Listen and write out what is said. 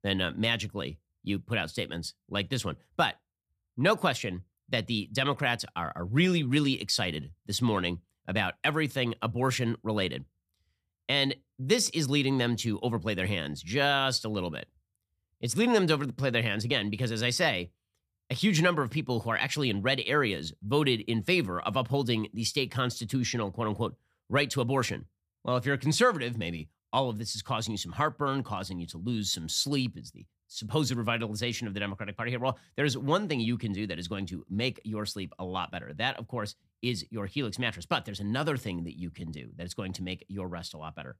Then uh, magically, you put out statements like this one. But no question that the Democrats are, are really, really excited this morning about everything abortion related. And this is leading them to overplay their hands just a little bit. It's leading them to overplay their hands again, because as I say, a huge number of people who are actually in red areas voted in favor of upholding the state constitutional quote unquote right to abortion. Well, if you're a conservative, maybe. All of this is causing you some heartburn, causing you to lose some sleep, is the supposed revitalization of the Democratic Party here. Well, there's one thing you can do that is going to make your sleep a lot better. That, of course, is your Helix mattress. But there's another thing that you can do that is going to make your rest a lot better